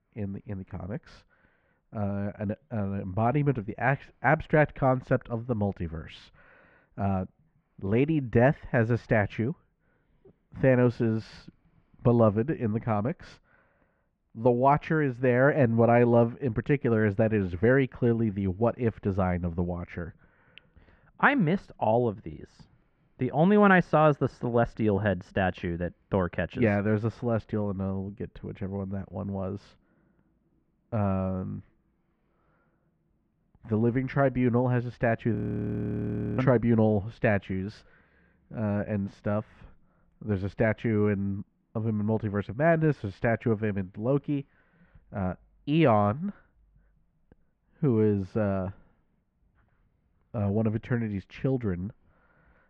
in the in the comics, uh, an, an embodiment of the a- abstract concept of the multiverse. Uh, Lady Death has a statue. Thanos is beloved in the comics. The Watcher is there. And what I love in particular is that it is very clearly the what if design of the Watcher. I missed all of these. The only one I saw is the celestial head statue that Thor catches. Yeah, there's a celestial, and I'll get to whichever one that one was. Um the living tribunal has a statue there tribunal statues uh, and stuff there's a, statue in, in there's a statue of him in multiverse of madness a statue of him in loki uh, eon who is uh, uh, one of eternity's children